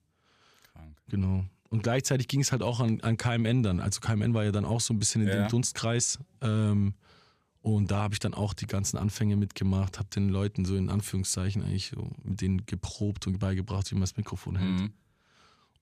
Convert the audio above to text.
Genau. Und gleichzeitig ging es halt auch an, an KMN dann. Also, KMN war ja dann auch so ein bisschen in ja. dem Dunstkreis. Ähm, und da habe ich dann auch die ganzen Anfänge mitgemacht, habe den Leuten so in Anführungszeichen eigentlich so mit denen geprobt und beigebracht, wie man das Mikrofon hält. Mhm.